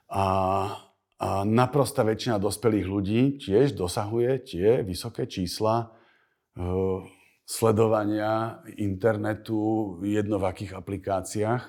a, a naprosta väčšina dospelých ľudí tiež dosahuje tie vysoké čísla uh, sledovania internetu jedno v jednovakých aplikáciách